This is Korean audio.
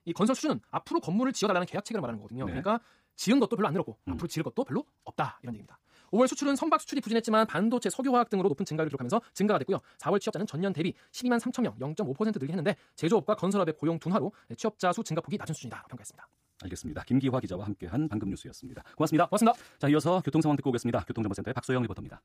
이 건설 수준은 앞으로 건물을 지어달라는 계약 체결을 말하는 거거든요. 네. 그러니까 지은 것도 별로 안 늘었고 음. 앞으로 지을 것도 별로 없다 이런 얘기입니다. 5월 수출은 선박 수출이 부진했지만 반도체, 석유화학 등으로 높은 증가율을 기록하면서 증가가 됐고요. 4월 취업자는 전년 대비 12만 3천 명0.5% 늘긴 했는데 제조업과 건설업의 고용 둔화로 취업자 수 증가폭이 낮은 수준이다라고 평가했습니다. 알겠습니다. 김기화 기자와 함께 한 방금 뉴스였습니다. 고맙습니다. 고맙습니다. 자, 이어서 교통 상황 듣고 오겠습니다. 교통 정보 센터의 박소영 리포터입니다.